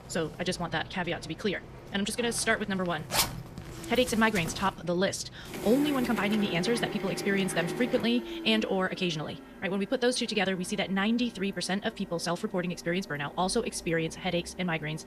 so i just want that caveat to be clear and i'm just going to start with number one headaches and migraines top the list only when combining the answers that people experience them frequently and or occasionally Right, when we put those two together, we see that 93% of people self reporting experience burnout also experience headaches and migraines